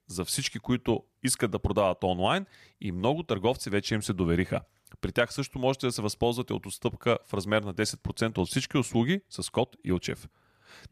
за всички, които искат да продават онлайн и много търговци вече им се довериха. При тях също можете да се възползвате от отстъпка в размер на 10% от всички услуги с код Илчев.